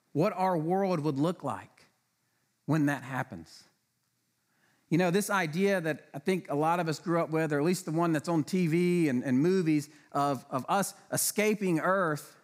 what our world would look like when that happens? You know, this idea that I think a lot of us grew up with, or at least the one that's on TV and, and movies, of, of us escaping earth